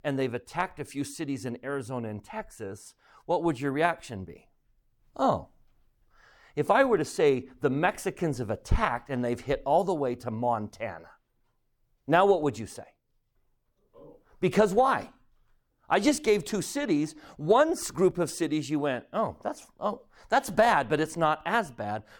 and they've attacked a few cities in Arizona and Texas, what would your reaction be? Oh. If I were to say the Mexicans have attacked and they've hit all the way to Montana, now what would you say? Because why? i just gave two cities one group of cities you went oh that's, oh that's bad but it's not as bad